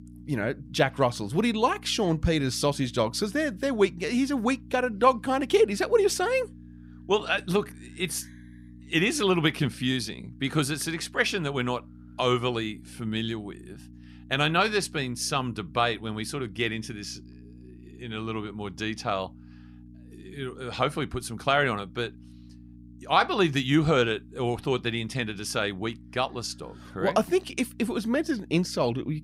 you know, Jack Russells? Would he like Sean Peter's sausage dogs? Because they're they weak. He's a weak gutted dog kind of kid. Is that what he's saying? Well, uh, look, it's it is a little bit confusing because it's an expression that we're not overly familiar with. And I know there's been some debate when we sort of get into this in a little bit more detail. It'll hopefully, put some clarity on it. But I believe that you heard it or thought that he intended to say "weak, gutless dog." Correct. Well, I think if, if it was meant as an insult, it,